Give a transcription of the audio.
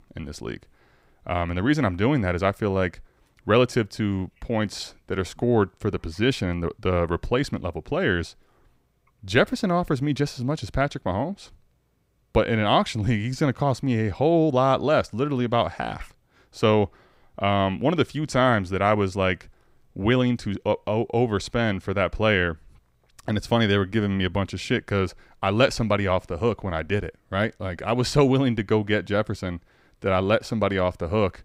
in this league. Um, and the reason I'm doing that is I feel like, relative to points that are scored for the position and the, the replacement level players, Jefferson offers me just as much as Patrick Mahomes. But in an auction league, he's going to cost me a whole lot less—literally about half. So, um, one of the few times that I was like willing to o- o- overspend for that player. And it's funny, they were giving me a bunch of shit because I let somebody off the hook when I did it, right? Like, I was so willing to go get Jefferson that I let somebody off the hook